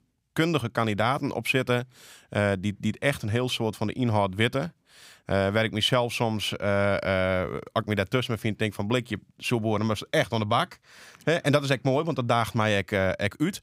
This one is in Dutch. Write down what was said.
kundige kandidaten op zitten. Uh, die, die echt een heel soort van de inhoud weten. Uh, waar ik mezelf soms, als ik me daar tussen me vind, denk van blikje, zo was het echt aan de bak. He, en dat is echt mooi, want dat daagt mij echt, echt uit.